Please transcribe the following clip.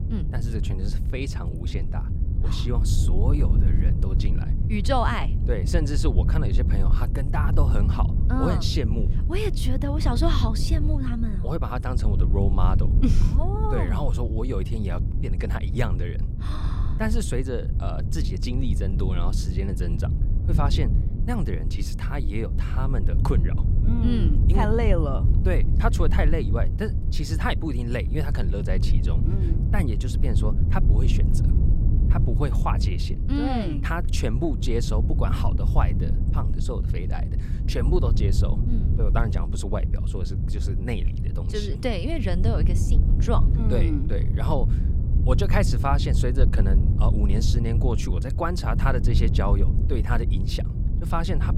，但是这个圈圈是非常无限大。我希望所有的人都进来，宇宙爱对，甚至是我看到有些朋友，他跟大家都很好，嗯、我很羡慕。我也觉得，我小时候好羡慕他们。我会把他当成我的 role model，对，然后我说我有一天也要变得跟他一样的人。但是随着呃自己的经历增多，然后时间的增长，会发现那样的人其实他也有他们的困扰。嗯因為，太累了。对他除了太累以外，但其实他也不一定累，因为他可能乐在其中。嗯，但也就是变成说他不会选择。他不会划界限，对、嗯、他全部接收，不管好的、坏的、胖的、瘦的、肥大的,的,的,的,的,的，全部都接收。嗯，对我当然讲的不是外表，说的是就是内里的东西、就是。对，因为人都有一个形状、嗯。对对，然后我就开始发现，随着可能呃五年、十年过去，我在观察他的这些交友对他的影响，就发现他